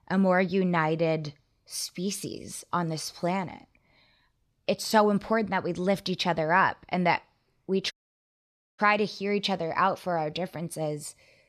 a more united species on this planet. It's so important that we lift each other up and that we try to hear each other out for our differences,